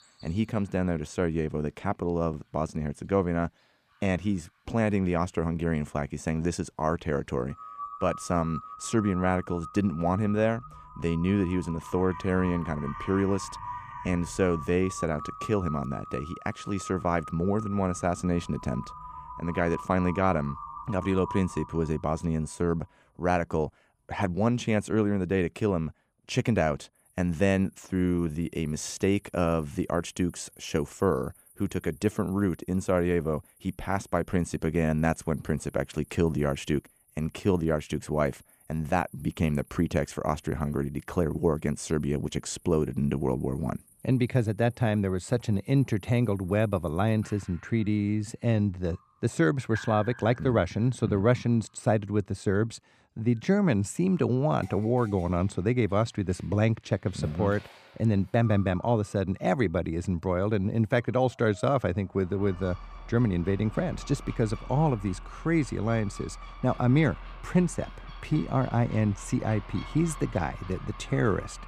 And he comes down there to Sarajevo, the capital of Bosnia-Herzegovina, and he's planting the Austro-Hungarian flag. He's saying, this is our territory. But some Serbian radicals didn't want him there. They knew that he was an authoritarian, kind of imperialist. And so they set out to kill him on that day. He actually survived more than one assassination attempt. And the guy that finally got him, Gavrilo Princip, who was a Bosnian Serb radical, had one chance earlier in the day to kill him, chickened out, and then through the, a mistake of the Archduke's chauffeur, who took a different route in Sarajevo, he passed by Princip again. That's when Princip actually killed the Archduke and killed the Archduke's wife, and that became the pretext for Austria Hungary to declare war against Serbia, which exploded into World War One. And because at that time there was such an intertangled web of alliances and treaties and the the Serbs were Slavic, like the Russians, mm-hmm. so the Russians sided with the Serbs. The Germans seemed to want a war going on, so they gave Austria this blank check of support, mm-hmm. and then bam, bam, bam, all of a sudden, everybody is embroiled, and in fact, it all starts off, I think, with with uh, Germany invading France just because of all of these crazy alliances. Now, Amir Princep, P-R-I-N-C-I-P, he's the guy, the, the terrorist,